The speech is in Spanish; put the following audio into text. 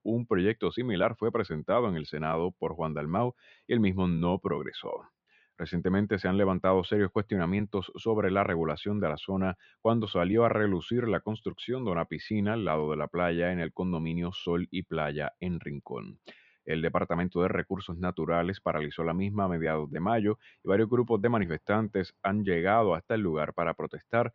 un proyecto similar fue presentado en el Senado por Juan Dalmau y el mismo no progresó. Recientemente se han levantado serios cuestionamientos sobre la regulación de la zona cuando salió a relucir la construcción de una piscina al lado de la playa en el condominio Sol y Playa en Rincón. El Departamento de Recursos Naturales paralizó la misma a mediados de mayo y varios grupos de manifestantes han llegado hasta el lugar para protestar,